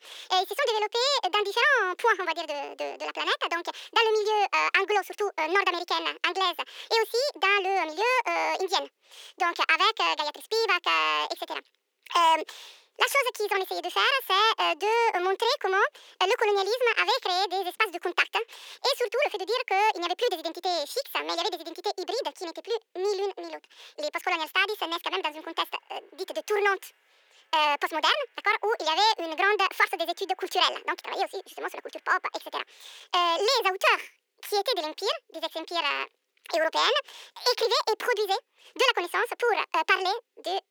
Ils se sont développés dans différents points, on va dire, de, de, de la planète. Donc, dans le milieu euh, anglo, surtout euh, nord américaine anglaise, et aussi dans le milieu euh, indien. Donc, avec euh, Gayatri Spivak, euh, etc. Euh... La chose qu'ils ont essayé de faire, c'est de montrer comment le colonialisme avait créé des espaces de contact. Et surtout, le fait de dire qu'il n'y avait plus des identités fixes, mais il y avait des identités hybrides qui n'étaient plus ni l'une ni l'autre. Les post-colonial studies naissent quand même dans un contexte euh, dite de tournante postmoderne, d'accord, où il y avait une grande force des études culturelles, donc ils travaillaient aussi justement sur la culture pop, etc. Euh, les auteurs qui étaient de l'Empire, des ex-Empires euh, européens, écrivaient et produisaient de la connaissance pour euh, parler de